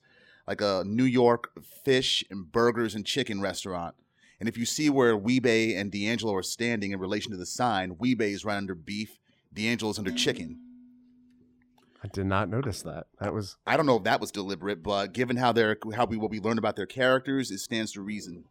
like a New York fish and burgers and chicken restaurant. And if you see where Weebay and D'Angelo are standing in relation to the sign, Weebay right under beef, D'Angelo is under chicken. I did not notice that. That was I don't know if that was deliberate, but given how they how we what we learned about their characters, it stands to reason.